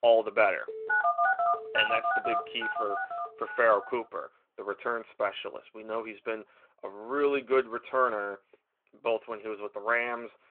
all the better. and that's the big key for farrell for cooper, the return specialist. we know he's been a really good returner both when he was with the rams